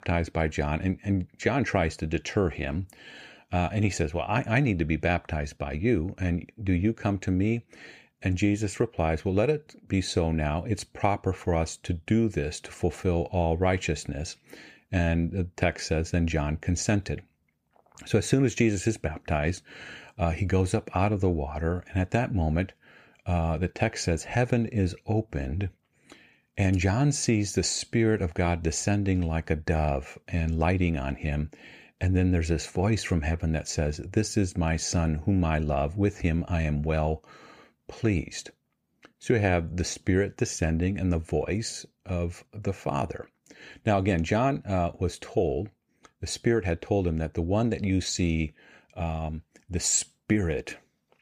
by John. And, and John tries to deter him. Uh, and he says, Well, I, I need to be baptized by you. And do you come to me? And Jesus replies, Well, let it be so now. It's proper for us to do this to fulfill all righteousness. And the text says, Then John consented. So as soon as Jesus is baptized, uh, he goes up out of the water. And at that moment, uh, the text says, Heaven is opened, and John sees the Spirit of God descending like a dove and lighting on him. And then there's this voice from heaven that says, This is my Son, whom I love. With him I am well pleased. So you have the Spirit descending and the voice of the Father. Now, again, John uh, was told, the Spirit had told him that the one that you see, um, the Spirit,